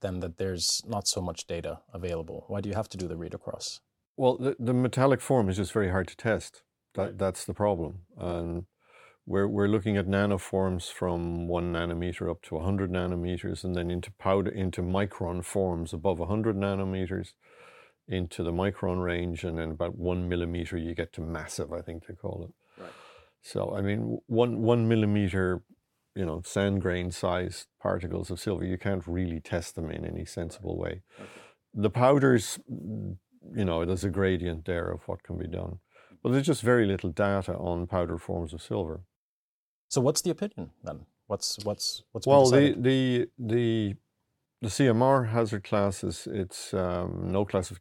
then that there's not so much data available? Why do you have to do the read across? Well, the, the metallic form is just very hard to test. That, right. That's the problem. Um, we're, we're looking at nanoforms from one nanometer up to 100 nanometers and then into powder into micron forms above 100 nanometers into the micron range and then about one millimeter you get to massive, I think they call it. Right. So I mean one, one millimeter you know sand grain sized particles of silver, you can't really test them in any sensible way. Right. The powders, you know, there's a gradient there of what can be done. But there's just very little data on powder forms of silver. So, what's the opinion then? What's what's what's well, been the, the, the, the CMR hazard classes? It's um, no